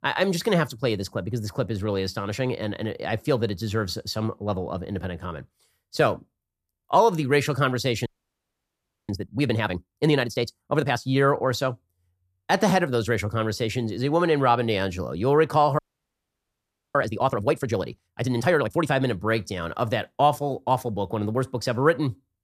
I, i'm just going to have to play you this clip because this clip is really astonishing and, and it, i feel that it deserves some level of independent comment so all of the racial conversations that we have been having in the united states over the past year or so at the head of those racial conversations is a woman named robin d'angelo you'll recall her as the author of white fragility i did an entire like 45 minute breakdown of that awful awful book one of the worst books ever written